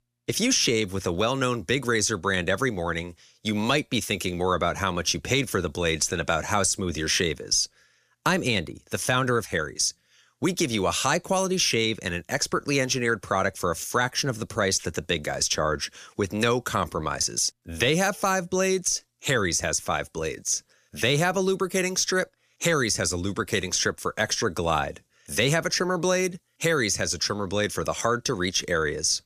If you shave with a well known Big Razor brand every morning, you might be thinking more about how much you paid for the blades than about how smooth your shave is. I'm Andy, the founder of Harry's. We give you a high quality shave and an expertly engineered product for a fraction of the price that the big guys charge, with no compromises. They have five blades. Harry's has five blades. They have a lubricating strip. Harry's has a lubricating strip for extra glide. They have a trimmer blade. Harry's has a trimmer blade for the hard-to-reach areas.